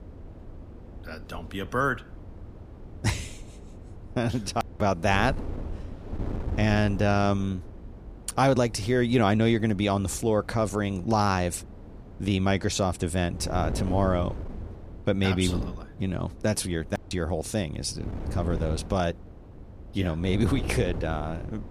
uh, don't be a bird talk about that and um, i would like to hear you know i know you're going to be on the floor covering live the Microsoft event uh, tomorrow. But maybe Absolutely. you know, that's your that's your whole thing is to cover those. But you yeah. know, maybe we could uh,